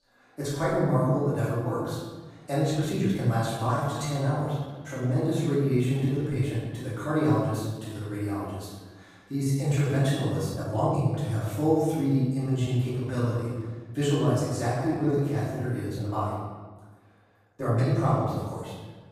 It's quite remarkable it ever works. And these procedures can last five to ten hours, tremendous radiation to the patient, to the cardiologist, to the radiologist. These interventionalists have long aimed to have full 3D imaging capability visualize exactly where the catheter is in the body there are many problems of course